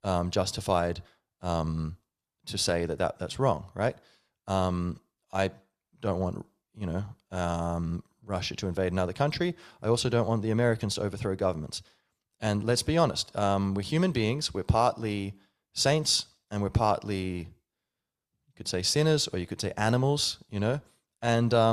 um, justified um, to say that, that that's wrong, right? Um, I don't want, you know, um, Russia to invade another country. I also don't want the Americans to overthrow governments. And let's be honest. Um, we're human beings. We're partly saints and we're partly, you could say, sinners or you could say animals, you know. And...